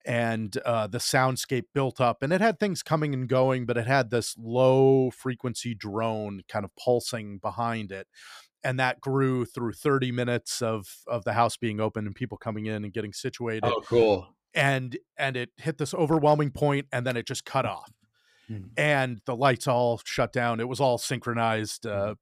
and uh, the soundscape built up and it had things coming and going, but it had this low frequency drone kind of pulsing behind it. And that grew through thirty minutes of of the house being open and people coming in and getting situated. Oh, cool. And and it hit this overwhelming point and then it just cut off. And the lights all shut down. It was all synchronized uh,